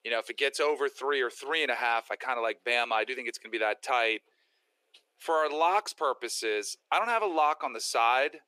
you know if it gets over three or three and a half i kind of like bama i do think it's going to be that tight for our locks purposes i don't have a lock on the side